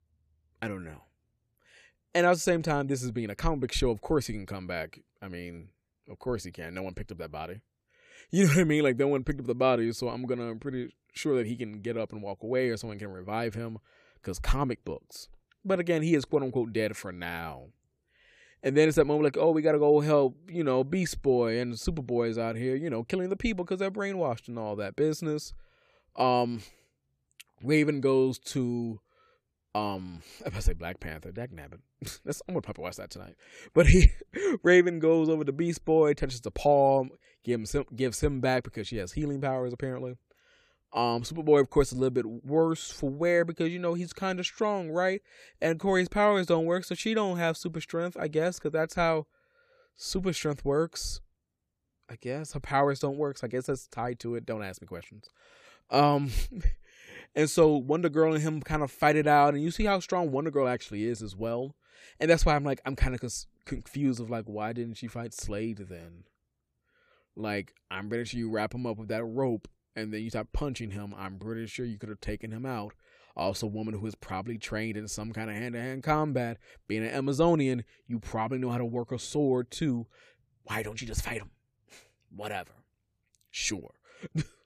I don't know. And at the same time, this is being a comic book show, of course he can come back. I mean, of course he can. No one picked up that body. You know what I mean? Like, no one picked up the body, so I'm gonna, I'm pretty sure that he can get up and walk away or someone can revive him because comic books. But again, he is quote unquote dead for now. And then it's that moment like, oh, we got to go help, you know, Beast Boy and Superboys out here. You know, killing the people because they're brainwashed and all that business. Um, Raven goes to, um, if I say Black Panther, that can That's, I'm going to probably watch that tonight. But he, Raven goes over to Beast Boy, touches the palm, gives him, gives him back because she has healing powers apparently. Um, Superboy, of course, a little bit worse for wear because you know he's kind of strong, right? And Corey's powers don't work, so she don't have super strength, I guess, because that's how super strength works. I guess her powers don't work, so I guess that's tied to it. Don't ask me questions. Um And so Wonder Girl and him kind of fight it out, and you see how strong Wonder Girl actually is as well. And that's why I'm like, I'm kind of cons- confused of like, why didn't she fight Slade then? Like, I'm ready to wrap him up with that rope and then you start punching him i'm pretty sure you could have taken him out also woman who is probably trained in some kind of hand-to-hand combat being an amazonian you probably know how to work a sword too why don't you just fight him whatever sure